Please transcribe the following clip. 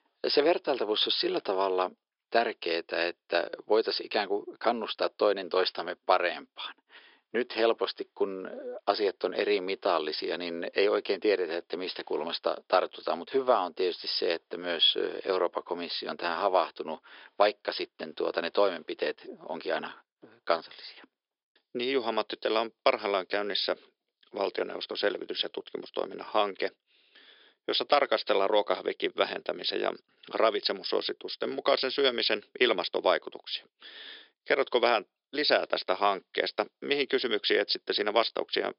se vertailtavuus on sillä tavalla tärkeää, että voitaisiin ikään kuin kannustaa toinen toistamme parempaan. Nyt helposti, kun asiat on eri mitallisia, niin ei oikein tiedetä, että mistä kulmasta tartutaan. Mutta hyvä on tietysti se, että myös Euroopan komissio on tähän havahtunut, vaikka sitten tuota ne toimenpiteet onkin aina kansallisia. Niin Juha-Matti, on parhaillaan käynnissä valtioneuvoston selvitys- ja tutkimustoiminnan hanke, jossa tarkastellaan ruokahvikin vähentämisen ja ravitsemussuositusten mukaisen syömisen ilmastovaikutuksia. Kerrotko vähän lisää tästä hankkeesta? Mihin kysymyksiin etsitte siinä vastauksia?